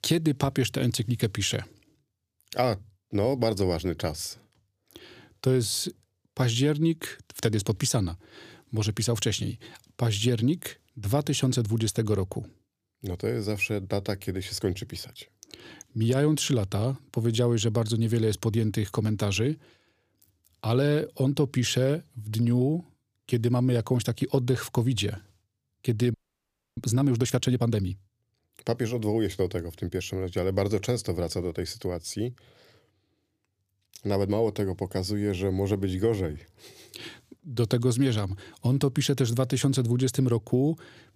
kiedy papież tę encyklikę pisze. A, no, bardzo ważny czas. To jest październik, wtedy jest podpisana. Może pisał wcześniej. Październik 2020 roku. No to jest zawsze data, kiedy się skończy pisać. Mijają trzy lata. Powiedziałeś, że bardzo niewiele jest podjętych komentarzy, ale on to pisze w dniu, kiedy mamy jakąś taki oddech w covid Kiedy znamy już doświadczenie pandemii. Papież odwołuje się do tego w tym pierwszym razie, ale bardzo często wraca do tej sytuacji. Nawet mało tego pokazuje, że może być gorzej. Do tego zmierzam. On to pisze też w 2020 roku,